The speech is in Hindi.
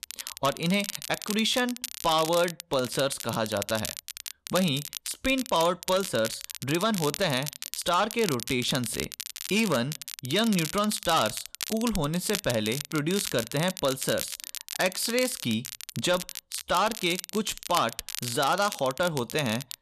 और इन्हें एक्विशन पावर्ड पल्सर्स कहा जाता है वहीं स्पिन पावर्ड पल्सर्स ड्रिवन होते हैं स्टार के रोटेशन से even young neutron stars cool होने से पहले प्रोड्यूस करते हैं पल्सर्स। एक्सरेस की जब स्टार के कुछ पार्ट ज्यादा हॉटर होते हैं